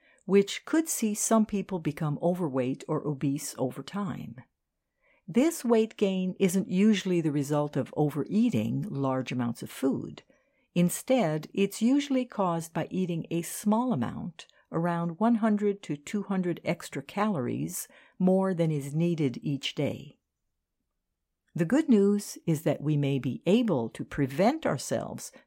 which could see some people become overweight or obese over time. This weight gain isn't usually the result of overeating large amounts of food, instead, it's usually caused by eating a small amount. Around 100 to 200 extra calories more than is needed each day. The good news is that we may be able to prevent ourselves